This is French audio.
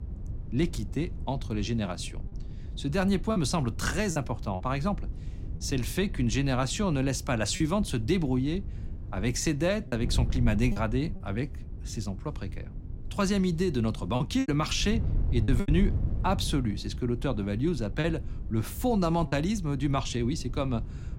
l'équité entre les générations. Ce dernier point me semble très important. Par exemple, c'est le fait qu'une génération ne laisse pas la suivante se débrouiller avec ses dettes, avec son climat dégradé, avec ses emplois précaires. Troisième idée de notre banquier, le marché est devenu absolu. C'est ce que l'auteur de Values appelle le fondamentalisme du marché. Oui, c'est comme